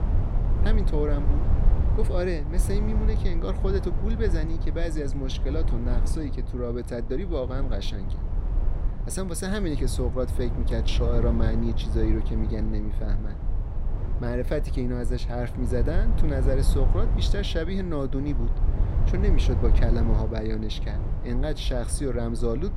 همین طورم بود گفت آره مثل این میمونه که انگار خودتو گول بزنی که بعضی از مشکلات و نقصایی که تو رابطت داری واقعا قشنگن اصلا واسه همینه که سقراط فکر میکرد معنی چیزایی رو که میگن نمیفهمند معرفتی که اینا ازش حرف میزدن تو نظر سقرات بیشتر شبیه نادونی بود چون نمیشد با کلمه ها بیانش کرد انقدر شخصی و رمزالود